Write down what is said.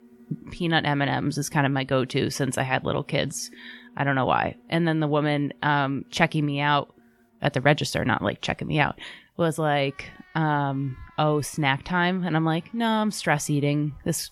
peanut M&Ms is kind of my go-to since I had little kids I don't know why and then the woman um checking me out at the register not like checking me out was like um, oh snack time and i'm like no i'm stress eating this